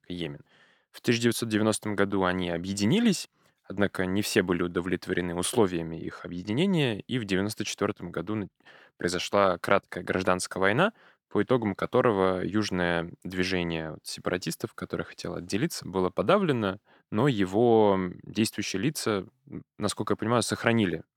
Йемен. В 1990 году они объединились, однако не все были удовлетворены условиями их объединения, и в 1994 году произошла краткая гражданская война по итогам которого южное движение сепаратистов, которое хотело отделиться, было подавлено, но его действующие лица, насколько я понимаю, сохранили